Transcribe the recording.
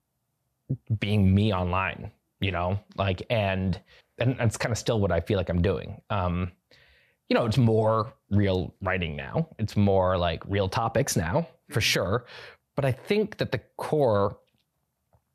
being me online you know like and, and that's kind of still what i feel like i'm doing um, you know it's more real writing now it's more like real topics now for sure but I think that the core